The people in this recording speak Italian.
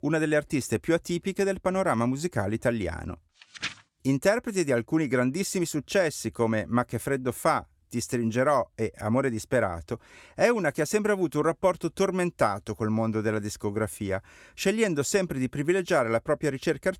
una delle artiste più atipiche del panorama musicale italiano. Interprete di alcuni grandissimi successi, come Ma che freddo fa, ti stringerò e Amore disperato, è una che ha sempre avuto un rapporto tormentato col mondo della discografia, scegliendo sempre di privilegiare la propria ricerca